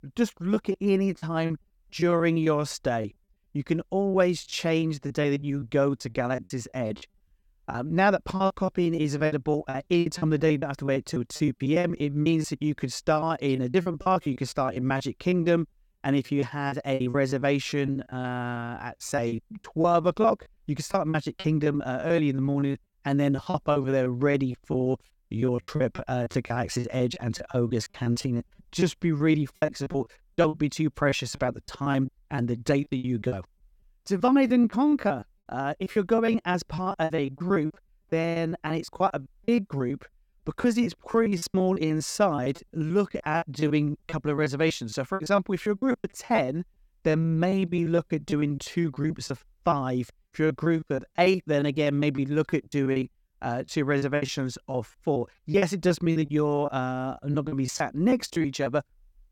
just look at any time during your stay. You can always change the day that you go to Galaxy's Edge. Um, now that park hopping is available at any time of the day, you don't have to wait till 2 p.m., it means that you could start in a different park. You could start in Magic Kingdom. And if you had a reservation uh, at, say, 12 o'clock, you could start Magic Kingdom uh, early in the morning and then hop over there ready for your trip uh, to Galaxy's Edge and to Ogre's Cantina. Just be really flexible. Don't be too precious about the time and the date that you go. Divide and conquer. Uh, if you're going as part of a group, then, and it's quite a big group, because it's pretty small inside, look at doing a couple of reservations. So, for example, if you're a group of 10, then maybe look at doing two groups of five. If you're a group of eight, then again, maybe look at doing uh, two reservations of four. Yes, it does mean that you're uh, not going to be sat next to each other,